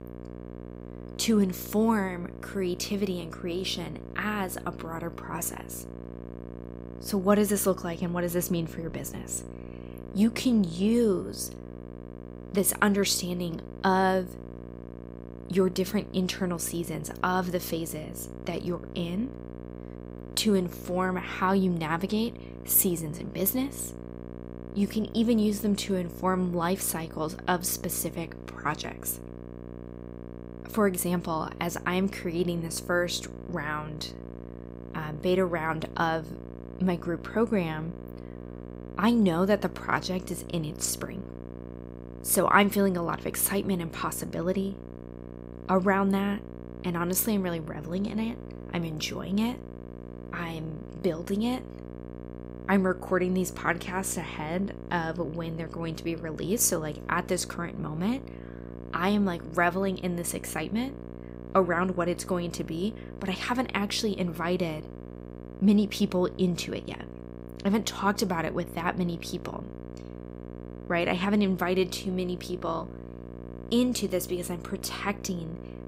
to inform creativity and creation as a broader process. So what does this look like? And what does this mean for your business? You can use this understanding of your different internal seasons of the phases that you're in to inform how you navigate seasons in business. You can even use them to inform life cycles of specific projects. For example, as I'm creating this first round, uh, beta round of my group program, I know that the project is in its spring. So I'm feeling a lot of excitement and possibility around that. And honestly, I'm really reveling in it, I'm enjoying it, I'm building it. I'm recording these podcasts ahead of when they're going to be released. So, like at this current moment, I am like reveling in this excitement around what it's going to be, but I haven't actually invited many people into it yet. I haven't talked about it with that many people, right? I haven't invited too many people into this because I'm protecting